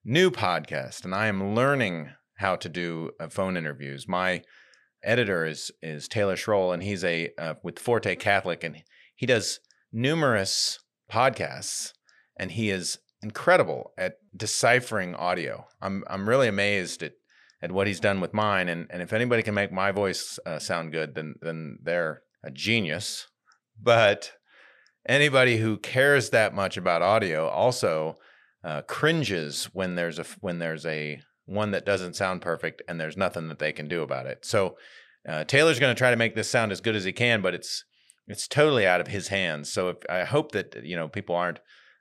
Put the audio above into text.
new podcast, and I am learning. How to do uh, phone interviews my editor is is Taylor schroll and he's a uh, with forte Catholic and he does numerous podcasts and he is incredible at deciphering audio i'm I'm really amazed at at what he's done with mine and and if anybody can make my voice uh, sound good then then they're a genius but anybody who cares that much about audio also uh, cringes when there's a when there's a one that doesn't sound perfect, and there's nothing that they can do about it. So uh, Taylor's going to try to make this sound as good as he can, but it's it's totally out of his hands. So if, I hope that you know people aren't